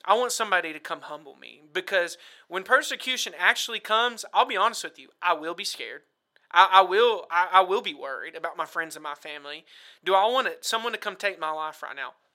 I want somebody to come humble me because when persecution actually comes, I'll be honest with you, I will be scared. I will. I will be worried about my friends and my family. Do I want someone to come take my life right now?